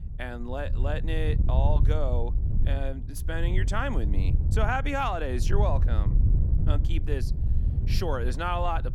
and let, letting it all go and spending your time with me. So happy holidays you're welcome. I'll keep this short. There's not a lot to